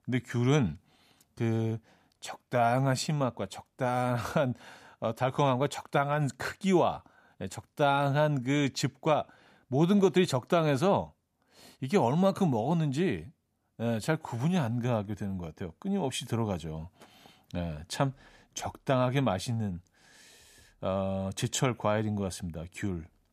귤은, 그, 적당한 신맛과 적당한 달콤함과 적당한 크기와, 적당한 그, 집과, 모든 것들이 적당해서, 이게 얼마큼 먹었는지, 잘 구분이 안 가게 되는 것 같아요. 끊임없이 들어가죠. 참, 적당하게 맛있는, 제철 어, 과일인 것 같습니다